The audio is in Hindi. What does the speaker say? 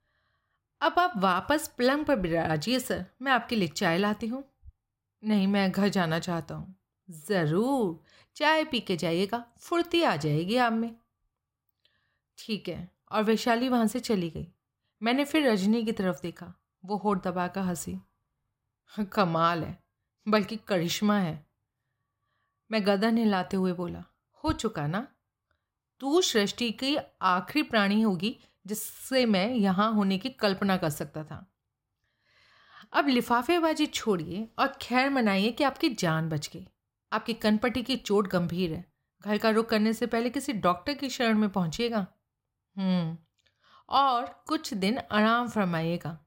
अब आप वापस प्लंग पर बिराजिए सर मैं आपके लिए चाय लाती हूँ नहीं मैं घर जाना चाहता हूं जरूर चाय पी के जाइएगा फुर्ती आ जाएगी आप में ठीक है और वैशाली वहां से चली गई मैंने फिर रजनी की तरफ देखा वो होट दबा का हंसी कमाल है बल्कि करिश्मा है मैं गदा नहीं हुए बोला हो चुका ना तू सृष्टि की आखिरी प्राणी होगी जिससे मैं यहाँ होने की कल्पना कर सकता था अब लिफाफेबाजी छोड़िए और खैर मनाइए कि आपकी जान बच गई आपकी कनपट्टी की चोट गंभीर है घर का रुख करने से पहले किसी डॉक्टर की शरण में पहुँचिएगा और कुछ दिन आराम फरमाइएगा